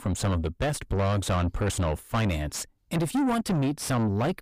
some of the best blogs on personal finance. And if you want to meet some